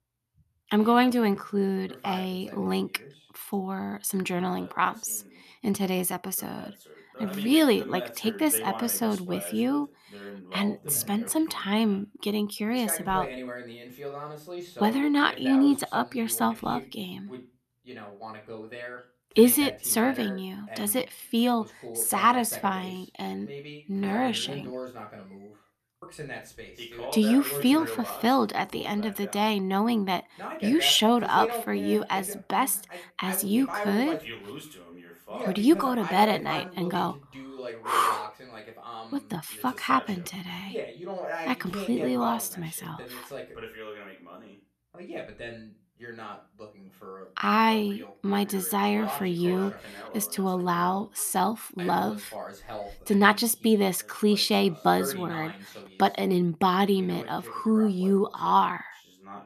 i'm going to include a link for some journaling prompts in today's episode i really like take this episode with you and spend some time getting curious about whether or not you need to up your self-love game is it serving you? Does it feel satisfying and nourishing? Do you feel fulfilled at the end of the day knowing that you showed up for you as best as you could? Or do you go to bed at night and go, What the fuck happened today? I completely lost myself. I, my desire for you is to allow self love to not just be this cliche buzzword, but an embodiment of who you are.